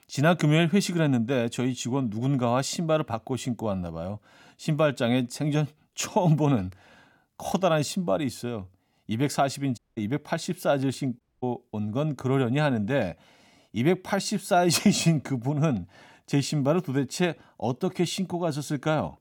지난 금요일 회식을 했는데 저희 직원 누군가와 신발을 바꿔 신고 왔나봐요. 신발장에 생전 처음 보는 커다란 신발이 있어요. 240인 제가 280사이즈 신고 온건 그러려니 하는데, 280 사이즈이신 그분은 제 신발을 도대체 어떻게 신고 가셨을까요?